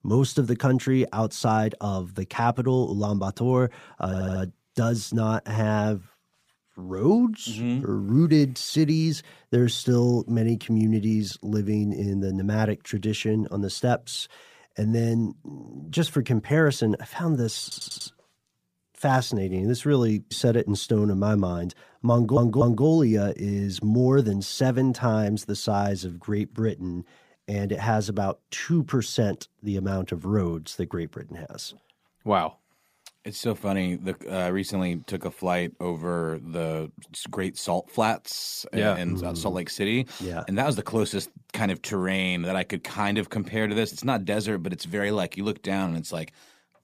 Most of the country outside of the capital, Ulaanbaatar, uh, does not have roads Mm -hmm. or rooted cities. There's still many communities living in the nomadic tradition on the steppes. And then, just for comparison, I found this fascinating. This really set it in stone in my mind. Mongolia is more than seven times the size of Great Britain, and it has about two percent the amount of roads that Great Britain has. Wow, it's so funny. The, uh, I recently took a flight over the Great Salt Flats yeah. in mm-hmm. Salt Lake City, yeah. and that was the closest kind of terrain that I could kind of compare to this. It's not desert, but it's very like you look down, and it's like